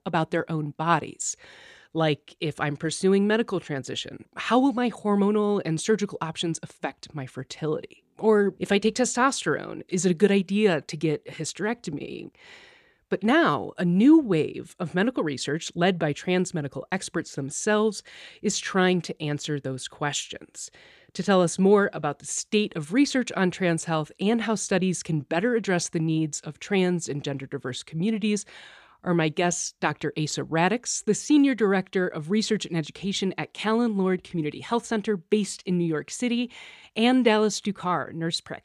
about their own bodies. Like, if I'm pursuing medical transition, how will my hormonal and surgical options affect my fertility? Or, if I take testosterone, is it a good idea to get a hysterectomy? But now, a new wave of medical research led by trans medical experts themselves is trying to answer those questions to tell us more about the state of research on trans health and how studies can better address the needs of trans and gender diverse communities are my guests Dr. Asa Radix the senior director of research and education at Callan Lord Community Health Center based in New York City and Dallas Ducar nurse